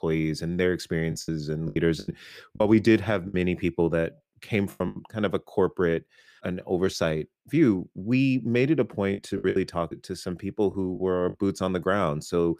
and their experiences and leaders. And while we did have many people that, Came from kind of a corporate, an oversight view. We made it a point to really talk to some people who were boots on the ground. So,